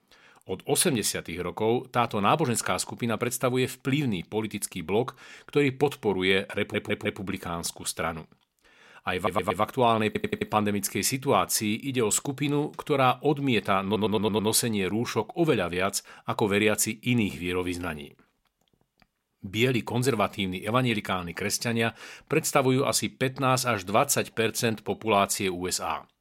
Od 80. rokov táto náboženská skupina predstavuje vplyvný politický blok, ktorý podporuje republikánsku stranu. Aj v aktuálnej pandemickej situácii ide o skupinu, ktorá odmieta nosenie rúšok oveľa viac ako veriaci iných vierovýznaní. Bieli konzervatívni evangelikálni kresťania predstavujú asi 15 až 20 populácie USA.